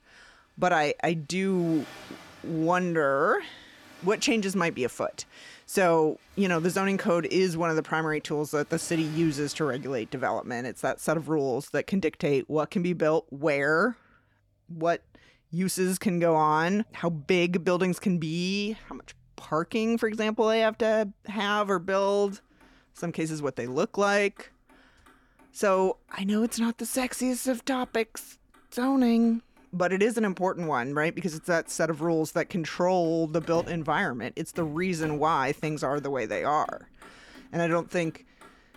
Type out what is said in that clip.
But I, I do wonder what changes might be afoot. So, you know, the zoning code is one of the primary tools that the city uses to regulate development. It's that set of rules that can dictate what can be built, where, what uses can go on, how big buildings can be, how much parking, for example, they have to have or build, some cases, what they look like. So I know it's not the sexiest of topics zoning. But it is an important one, right? Because it's that set of rules that control the built environment. It's the reason why things are the way they are, and I don't think